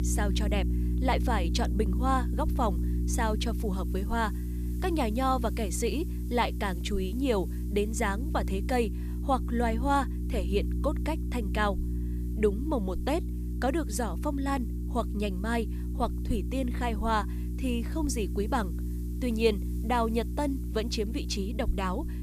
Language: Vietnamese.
sao cho đẹp, lại phải chọn bình hoa, góc phòng, sao cho phù hợp với hoa, các nhà nho và kẻ sĩ lại càng chú ý nhiều đến dáng và thế cây hoặc loài hoa thể hiện cốt cách thanh cao. Đúng mùa một Tết có được giỏ phong lan hoặc nhành mai hoặc thủy tiên khai hoa thì không gì quý bằng. Tuy nhiên, đào Nhật Tân vẫn chiếm vị trí độc đáo